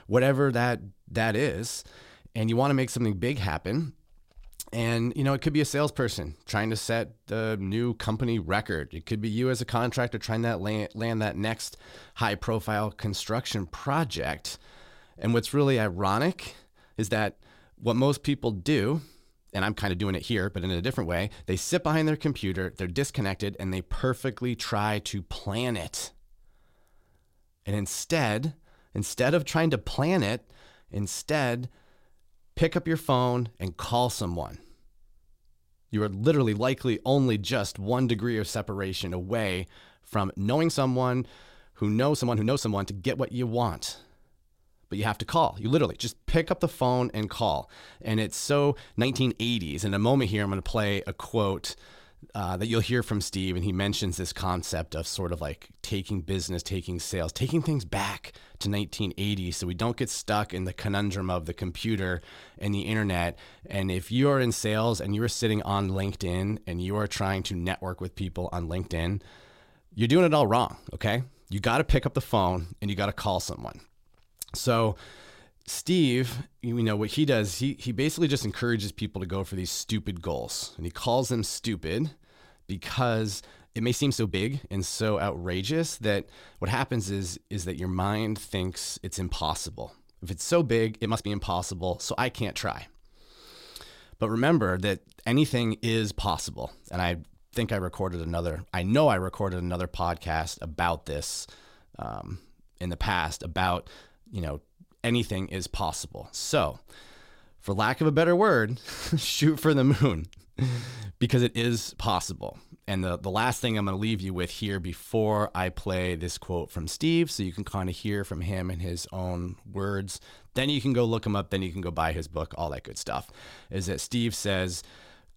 whatever that that is, and you want to make something big happen. And you know, it could be a salesperson trying to set the new company record. It could be you as a contractor trying to land that next high-profile construction project. And what's really ironic is that what most people do and I'm kind of doing it here, but in a different way. They sit behind their computer, they're disconnected, and they perfectly try to plan it. And instead, instead of trying to plan it, instead pick up your phone and call someone. You are literally, likely only just one degree of separation away from knowing someone who knows someone who knows someone to get what you want. But you have to call. You literally just pick up the phone and call. And it's so 1980s. In a moment here, I'm going to play a quote uh, that you'll hear from Steve. And he mentions this concept of sort of like taking business, taking sales, taking things back to 1980s so we don't get stuck in the conundrum of the computer and the internet. And if you're in sales and you're sitting on LinkedIn and you are trying to network with people on LinkedIn, you're doing it all wrong. Okay. You got to pick up the phone and you got to call someone. So, Steve, you know what he does? He, he basically just encourages people to go for these stupid goals. And he calls them stupid because it may seem so big and so outrageous that what happens is, is that your mind thinks it's impossible. If it's so big, it must be impossible. So, I can't try. But remember that anything is possible. And I think I recorded another, I know I recorded another podcast about this. Um, in the past about you know anything is possible. So for lack of a better word, shoot for the moon. because it is possible. And the, the last thing I'm gonna leave you with here before I play this quote from Steve so you can kinda hear from him in his own words. Then you can go look him up, then you can go buy his book, all that good stuff. Is that Steve says